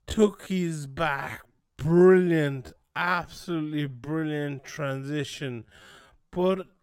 took his back. Brilliant, absolutely brilliant transition. But